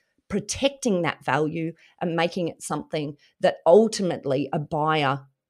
Protecting that value and making it something that ultimately a buyer